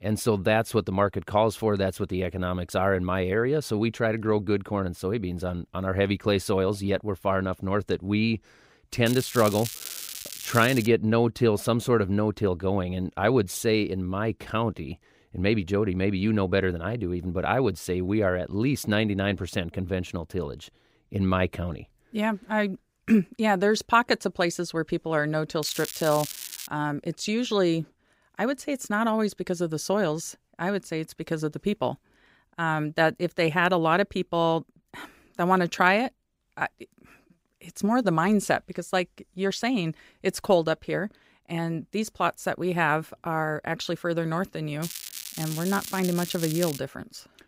and so that's what the market calls for. That's what the economics are in my area. So we try to grow good corn and soybeans on, on our heavy clay soils. Yet we're far enough north that we tend to struggle trying to get no till, some sort of no till going. And I would say in my county, and maybe Jody, maybe you know better than I do, even, but I would say we are at least ninety nine percent conventional tillage in my county. Yeah, I yeah. There's pockets of places where people are no till, strip till. Um, it's usually. I would say it's not always because of the soils. I would say it's because of the people. Um, that if they had a lot of people that want to try it, I, it's more the mindset because, like you're saying, it's cold up here and these plots that we have are actually further north than you and we're not finding much of a yield difference.